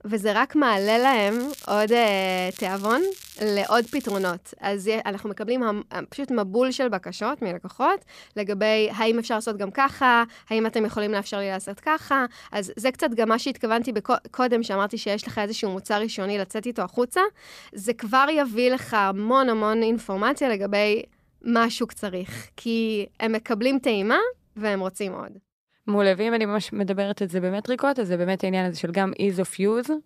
וזה רק מעלה להם עוד תיאבון. לעוד פתרונות, אז אנחנו מקבלים פשוט מבול של בקשות מלקוחות לגבי האם אפשר לעשות גם ככה, האם אתם יכולים לאפשר לי לעשות ככה, אז זה קצת גם מה שהתכוונתי קודם שאמרתי שיש לך איזשהו מוצר ראשוני לצאת איתו החוצה, זה כבר יביא לך המון המון אינפורמציה לגבי מה שוק צריך, כי הם מקבלים טעימה והם רוצים עוד. מעולבים, אני ממש מדברת את זה באמת ריקות, אז זה באמת העניין הזה של גם Ease of Use,